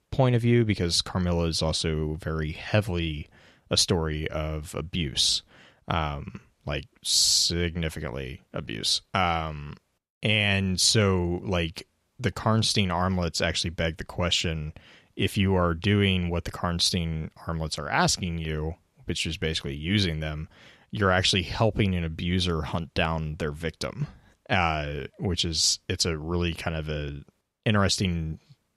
point of view because Carmilla is also very heavily a story of abuse, um, like significantly abuse. Um, and so like the Karnstein armlets actually beg the question if you are doing what the Karnstein armlets are asking you, which is basically using them, you're actually helping an abuser hunt down their victim uh, which is it's a really kind of a interesting